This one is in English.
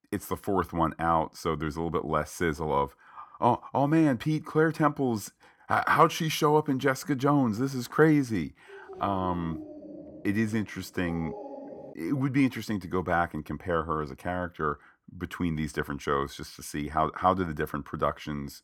it, it's the fourth one out so there's a little bit less sizzle of oh, oh man pete claire temple's how'd she show up in jessica jones this is crazy um, it is interesting it would be interesting to go back and compare her as a character between these different shows just to see how, how do the different productions